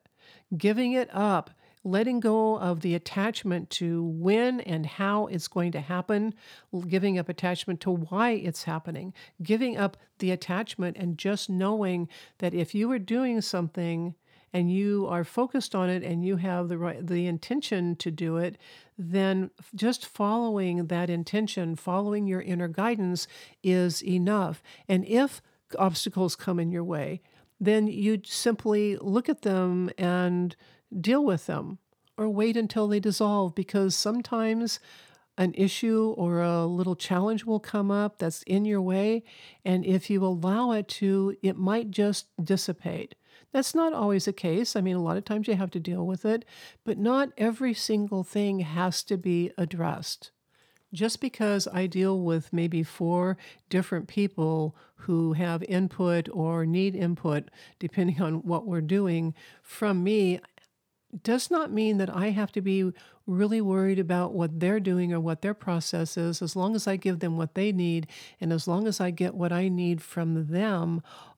Giving it up, letting go of the attachment to when and how it's going to happen, giving up attachment to why it's happening, giving up the attachment, and just knowing that if you are doing something and you are focused on it and you have the right, the intention to do it, then just following that intention, following your inner guidance, is enough. And if obstacles come in your way. Then you simply look at them and deal with them or wait until they dissolve because sometimes an issue or a little challenge will come up that's in your way. And if you allow it to, it might just dissipate. That's not always the case. I mean, a lot of times you have to deal with it, but not every single thing has to be addressed. Just because I deal with maybe four different people who have input or need input, depending on what we're doing, from me, does not mean that I have to be really worried about what they're doing or what their process is. As long as I give them what they need and as long as I get what I need from them,